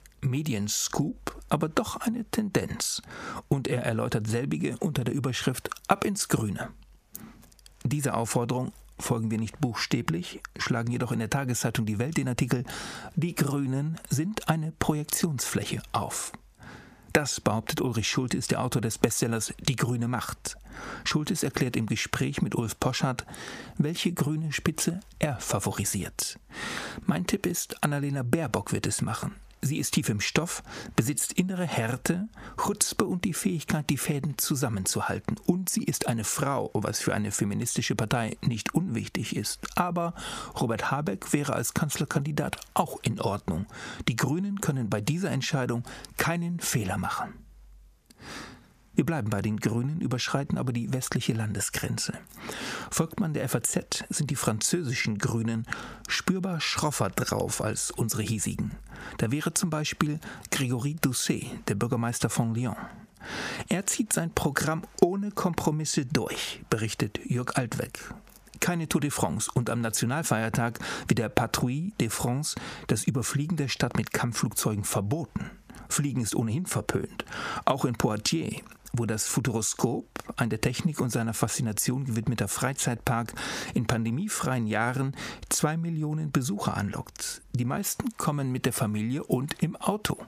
Medienscoop, aber doch eine Tendenz. Und er erläutert selbige unter der Überschrift Ab ins Grüne. Dieser Aufforderung folgen wir nicht buchstäblich, schlagen jedoch in der Tageszeitung Die Welt den Artikel Die Grünen sind eine Projektionsfläche auf. Das behauptet Ulrich Schulte, ist der Autor des Bestsellers Die Grüne Macht. Schultes erklärt im Gespräch mit Ulf Poschardt, welche Grüne Spitze er favorisiert. Mein Tipp ist: Annalena Baerbock wird es machen. Sie ist tief im Stoff, besitzt innere Härte, Chutzpe und die Fähigkeit, die Fäden zusammenzuhalten. Und sie ist eine Frau, was für eine feministische Partei nicht unwichtig ist. Aber Robert Habeck wäre als Kanzlerkandidat auch in Ordnung. Die Grünen können bei dieser Entscheidung keinen Fehler machen. Wir bleiben bei den Grünen, überschreiten aber die westliche Landesgrenze. Folgt man der FAZ, sind die französischen Grünen spürbar schroffer drauf als unsere hiesigen. Da wäre zum Beispiel Gregory Doucet, der Bürgermeister von Lyon. Er zieht sein Programm ohne Kompromisse durch, berichtet Jörg Altweg. Keine Tour de France und am Nationalfeiertag, wie der Patrouille de France, das Überfliegen der Stadt mit Kampfflugzeugen verboten. Fliegen ist ohnehin verpönt. Auch in Poitiers. Wo das Futuroskop, ein der Technik und seiner Faszination gewidmeter Freizeitpark, in pandemiefreien Jahren zwei Millionen Besucher anlockt. Die meisten kommen mit der Familie und im Auto.